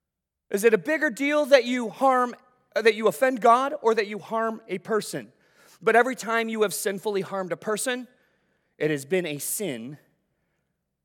is it a bigger deal that you harm that you offend god or that you harm a person but every time you have sinfully harmed a person it has been a sin